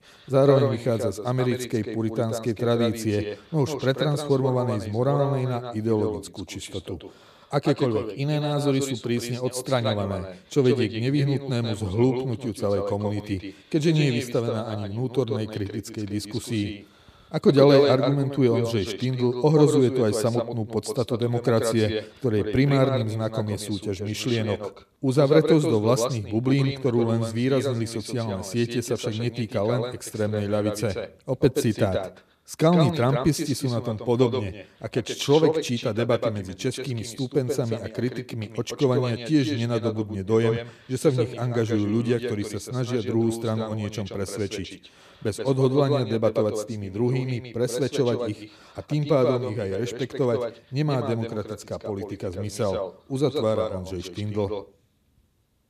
Zároveň vychádza z americkej puritánskej tradície, no už pretransformovanej z morálnej na ideologickú čistotu. Akékoľvek iné názory sú prísne odstraňované, čo vedie k nevyhnutnému zhlúpnutiu celej komunity, keďže nie je vystavená ani vnútornej kritickej diskusii. Ako ďalej argumentuje on, že Štindl ohrozuje to aj samotnú podstatu demokracie, ktorej primárnym znakom je súťaž myšlienok. Uzavretosť do vlastných bublín, ktorú len zvýraznili sociálne siete, sa však netýka len extrémnej ľavice. Opäť citát. Skalní trampisti sú na tom podobne a keď človek číta debaty medzi českými stúpencami a kritikmi očkovania, tiež nenadobudne dojem, že sa v nich angažujú ľudia, ktorí sa snažia druhú stranu o niečom presvedčiť. Bez odhodlania debatovať s tými druhými, presvedčovať ich a tým pádom ich aj rešpektovať, nemá demokratická politika zmysel, uzatvára Ondřej Štindl.